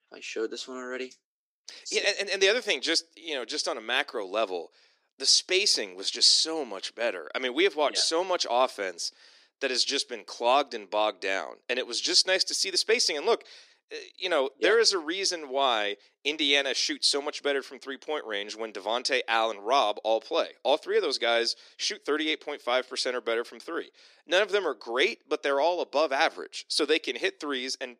Have I showed this one already. Let's yeah. And, and the other thing, just, you know, just on a macro level, the spacing was just so much better. i mean, we have watched yeah. so much offense that has just been clogged and bogged down. and it was just nice to see the spacing. and look, you know, yeah. there is a reason why indiana shoots so much better from three-point range when devonte allen rob all play. all three of those guys shoot 38.5% or better from three. none of them are great, but they're all above average. so they can hit threes and